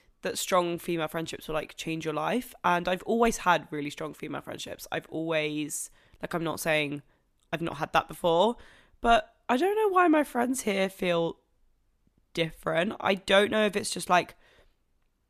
That strong female friendships will like change your life. And I've always had really strong female friendships. I've always, like, I'm not saying I've not had that before, but I don't know why my friends here feel different. I don't know if it's just like